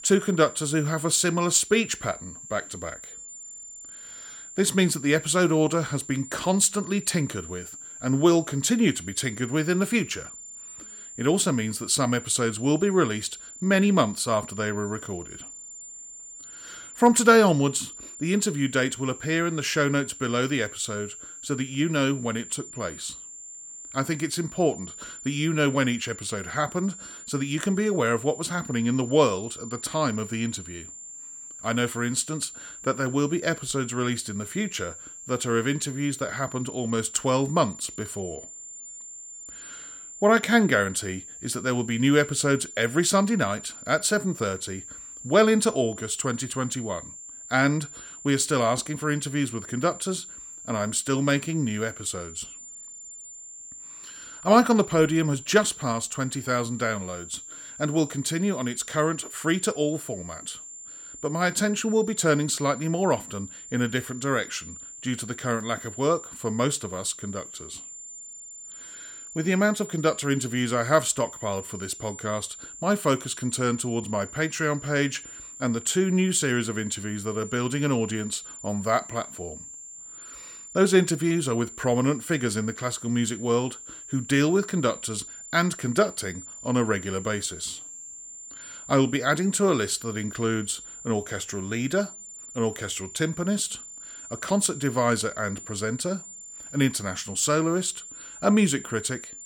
two conductors who have a similar speech pattern back to back. This means that the episode order has been constantly tinkered with and will continue to be tinkered with in the future. It also means that some episodes will be released many months after they were recorded. From today onwards, the interview date will appear in the show notes below the episode so that you know when it took place. I think it's important that you know when each episode happened so that you can be aware of what was happening in the world at the time of the interview. I know, for instance, that there will be episodes released in the future that are of interviews that happened almost 12 months before. What I can guarantee is that there will be new episodes every Sunday night at 7.30, well into August 2021, and we are still asking for interviews with conductors, and I am still making new episodes. A mic on the podium has just passed 20,000 downloads and will continue on its current free to all format, but my attention will be turning slightly more often in a different direction due to the current lack of work for most of us conductors. With the amount of conductor interviews I have stockpiled for this podcast, my focus can turn towards my Patreon page and the two new series of interviews that are building an audience on that platform. Those interviews are with prominent figures in the classical music world who deal with conductors and conducting on a regular basis. I will be adding to a list that includes an orchestral leader, an orchestral timpanist, a concert divisor and presenter, an international soloist. A music critic,